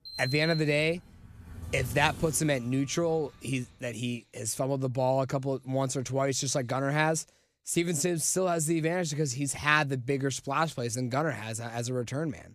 at the end of the day, if that puts him at neutral, he that he has fumbled the ball a couple once or twice, just like Gunner has. Stevenson still has the advantage because he's had the bigger splash plays than Gunner has as a return man.